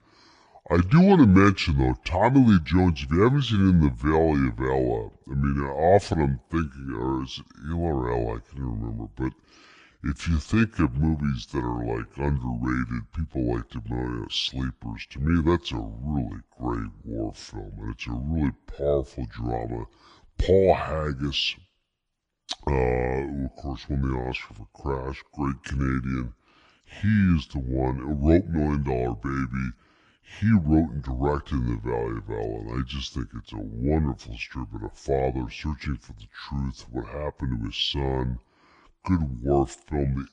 I do want to mention, though, Tommy Lee Jones, if you haven't seen In the Valley of Ella, I mean, often I'm thinking, or is it lrl I can't remember. But if you think of movies that are like underrated, people like to sleepers, to me, that's a really great war film and it's a really powerful drama. Paul Haggis, uh, who of course won the Oscar for Crash, great Canadian. He is the one who wrote Million Dollar Baby. He wrote and directed In the Valley of Ella. And I just think it's a wonderful story about a father searching for the truth, what happened to his son good war film the